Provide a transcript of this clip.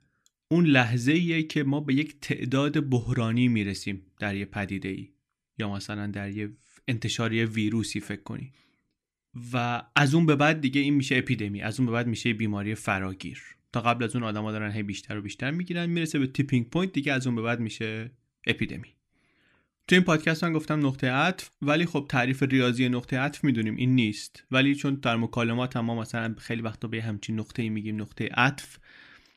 اون لحظه ایه که ما به یک تعداد بحرانی میرسیم در یه پدیده ای یا مثلا در یه انتشاری ویروسی فکر کنیم و از اون به بعد دیگه این میشه اپیدمی از اون به بعد میشه بیماری فراگیر تا قبل از اون آدم ها دارن هی بیشتر و بیشتر میگیرن میرسه به تیپینگ پوینت دیگه از اون به بعد میشه اپیدمی تو این پادکست من گفتم نقطه عطف ولی خب تعریف ریاضی نقطه عطف میدونیم این نیست ولی چون در مکالمات هم ما مثلا خیلی وقتا به همچین نقطه ای میگیم نقطه عطف